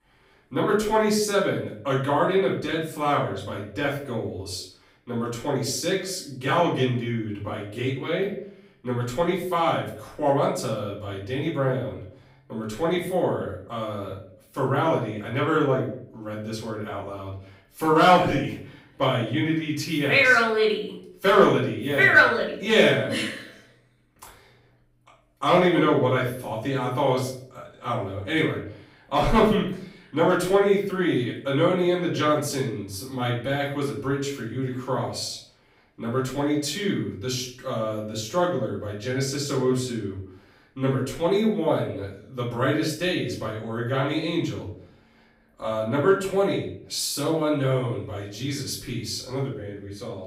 number 27 a garden of dead flowers by death goals number 26 galgandude by gateway number 25 quaranta by danny brown number 24 uh ferality i never like read this word out loud ferality By Unity TS. Ferility. Ferility, yeah. Ferility, yeah. I don't even know what I thought the I thought it was. I don't know. Anyway, um, number twenty three, Anoni and the Johnsons. My back was a bridge for you to cross. Number twenty two, the uh, the Struggler by Genesis Oosu. Number twenty one, the Brightest Days by Origami Angel. Uh, number twenty so unknown by jesus peace another band we saw